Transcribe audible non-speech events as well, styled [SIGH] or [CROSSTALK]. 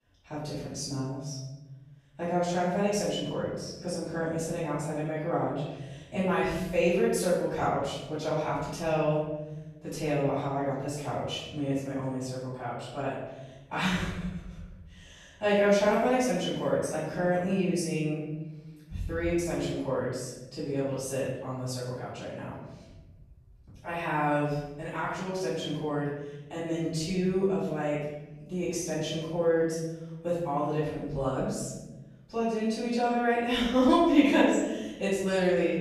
have different smells like i was trying to find extension cords cuz i'm currently sitting outside in my garage in my favorite circle couch which i'll have to tell the tale about how i got this couch i mean it's my only circle couch but [LAUGHS] like i was trying to find extension cords i'm currently using Three extension cords to be able to sit on the circle couch right now. I have an actual extension cord and then two of like the extension cords with all the different plugs plugged into each other right now [LAUGHS] because it's literally